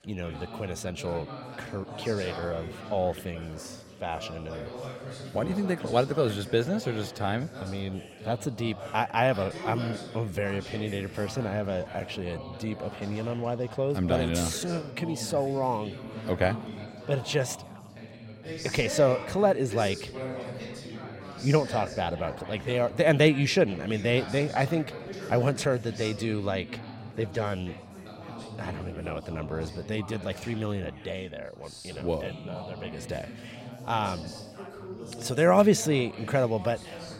you know the quintessential cur- curator of all things fashion and. Why do you think they? Cl- why did they close? Just business or just time? I mean, that's a deep. I, I have a. I'm a very opinionated person. I have a actually a deep opinion on why they closed. I'm dying but it's to know. So, it could be so wrong. Okay. But it just. Okay, so Colette is like. You don't talk bad about like they are, and they you shouldn't. I mean, they they. I think I once heard that they do like they've done. I don't even know what the number is, but they did like three million a day there. you know, Whoa. on their biggest day. Um, so they're obviously incredible but